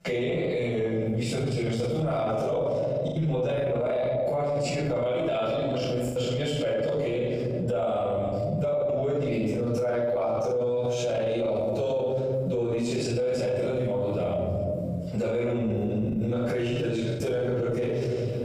che, eh, visto che ce n'è stato un altro, il modello è quasi circa validato. Di conseguenza, adesso mi aspetto che da, da due diventino 3, 4, 6, 8, 12, eccetera, eccetera, di modo da, da avere un, una crescita di iscrizioni anche perché.